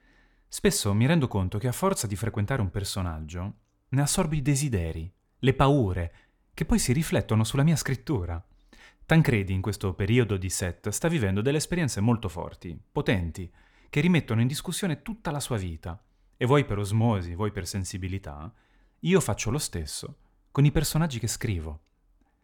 Spesso mi rendo conto che a forza di frequentare un personaggio, ne assorbi i desideri, le paure, che poi si riflettono sulla mia scrittura. Tancredi in questo periodo di set sta vivendo delle esperienze molto forti, potenti, che rimettono in discussione tutta la sua vita. E voi per osmosi, voi per sensibilità, io faccio lo stesso con i personaggi che scrivo.